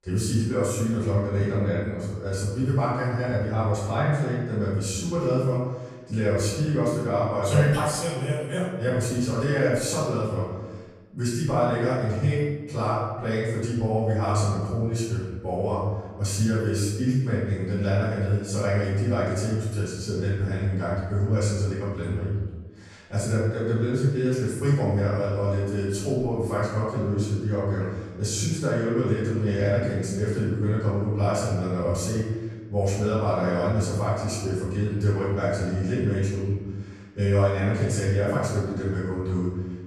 Det vil sige, at de bliver også syge, når klokken er et om natten. Og så, altså vi vil bare gerne have, at vi har vores plejehjemslæge. Dem er vi super glade for. De laver et skide godt stykke arbejde. Som vi praktiserer en læge at levere. Ja, præcis. Og det er jeg så glad for. Hvis de bare lægger en hel Klar plan for de borgere, vi har, som er kroniske borgere, og siger, at hvis iltmætningen den lander hernede, så ringer I direkte til hospitalet, så sidder den behandling i gang. Det behøver jeg sådan set ikke at blande mig i. Altså der, der, der bliver så givet os lidt frirum her, og, og lidt uh, tro på, at vi faktisk godt kan løse de her opgaver. Jeg synes, der hjælper lidt med anerkendelsen, efter de begynder at komme ud på plejecentrene og se vores medarbejdere i øjnene, og så faktisk få givet dem det rygmærke, så de er lidt med i klubben, uh, og en anerkendelse af, at de er faktisk dygtige med at gå ind derude.